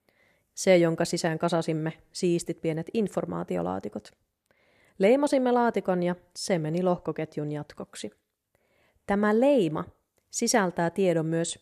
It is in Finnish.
se jonka sisään kasasimme siistit pienet informaatiolaatikot, Leimasimme laatikon ja se meni lohkoketjun jatkoksi. Tämä leima sisältää tiedon myös